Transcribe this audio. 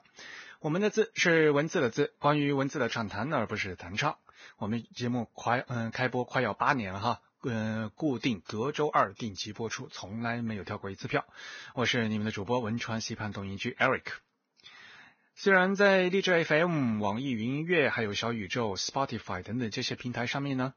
》。我们的字是文字的字，关于文字的畅谈，而不是弹唱。我们节目快嗯、呃、开播快要八年了哈，嗯、呃，固定隔周二定期播出，从来没有跳过一次票。我是你们的主播文川西畔动音区 Eric。虽然在荔枝 FM、网易云音乐、还有小宇宙、Spotify 等等这些平台上面呢